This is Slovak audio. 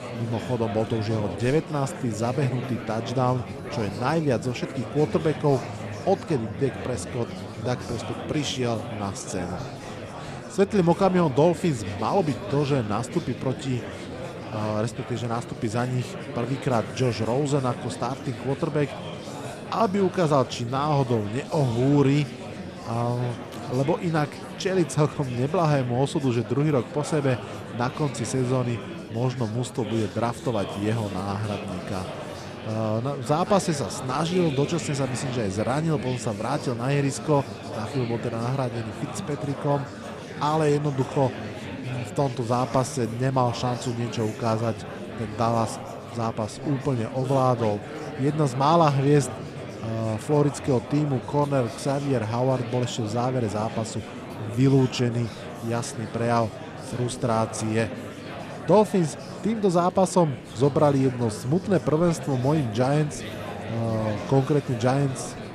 mimochodom bol to už jeho 19. zabehnutý touchdown, čo je najviac zo všetkých quarterbackov, odkedy Dak Prescott, Dak Prescott prišiel na scénu. Svetlým okamihom Dolphins malo byť to, že nastúpi proti, respektíve, že nastúpi za nich prvýkrát Josh Rosen ako starting quarterback, aby ukázal, či náhodou neohúri, lebo inak čeli celkom neblahému osudu, že druhý rok po sebe na konci sezóny možno Musto bude draftovať jeho náhradníka. E, na, v zápase sa snažil, dočasne sa myslím, že aj zranil, potom sa vrátil na ihrisko, na chvíľu bol teda nahradený Fitzpatrickom, ale jednoducho v tomto zápase nemal šancu niečo ukázať, ten Dallas zápas úplne ovládol. Jedna z mála hviezd Uh, floridského týmu Corner Xavier Howard bol ešte v závere zápasu vylúčený, jasný prejav frustrácie Dolphins týmto zápasom zobrali jedno smutné prvenstvo mojim Giants uh, konkrétne Giants